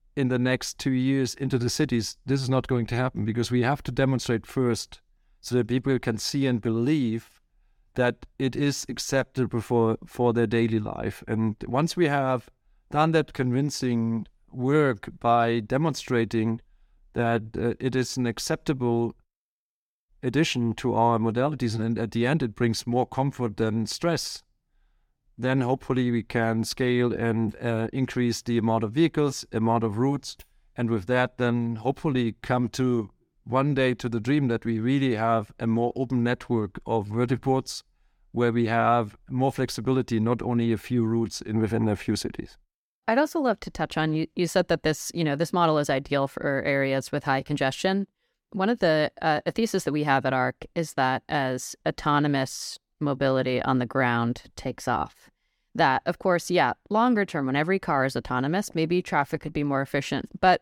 in the next two years into the cities, this is not going to happen because we have to demonstrate first so that people can see and believe that it is acceptable for, for their daily life. And once we have done that convincing work by demonstrating that uh, it is an acceptable addition to our modalities, and at the end, it brings more comfort than stress then hopefully we can scale and uh, increase the amount of vehicles amount of routes and with that then hopefully come to one day to the dream that we really have a more open network of vertiports where we have more flexibility not only a few routes in within a few cities I'd also love to touch on you, you said that this you know this model is ideal for areas with high congestion one of the uh, a thesis that we have at Arc is that as autonomous Mobility on the ground takes off. That, of course, yeah, longer term, when every car is autonomous, maybe traffic could be more efficient. But